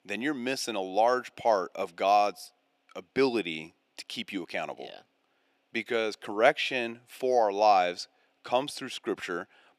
then you're missing a large part of God's ability to keep you accountable. Yeah. Because correction for our lives comes through scripture.